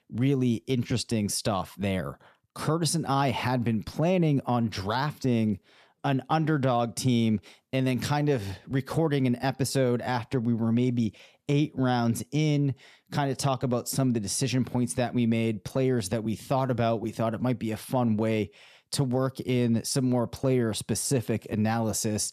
really interesting stuff there curtis and i had been planning on drafting An underdog team, and then kind of recording an episode after we were maybe eight rounds in, kind of talk about some of the decision points that we made, players that we thought about. We thought it might be a fun way to work in some more player specific analysis,